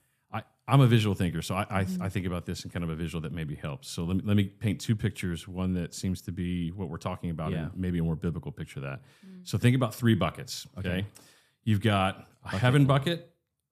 I, I'm a visual thinker, so I I, mm-hmm. I think about this in kind of a visual that maybe helps. So let me let me paint two pictures, one that seems to be what we're talking about, yeah. and maybe a more biblical picture of that. Mm-hmm. So think about three buckets. Okay. okay? You've got a bucket heaven board. bucket